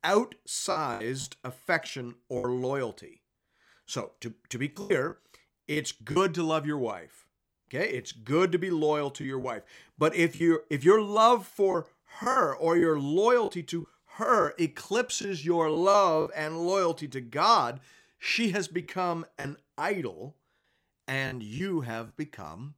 outsized affection or loyalty. So to, to be clear, it's good to love your wife. Okay, it's good to be loyal to your wife. But if you if your love for her or your loyalty to her eclipses your love and loyalty to God, she has become an idol and you have become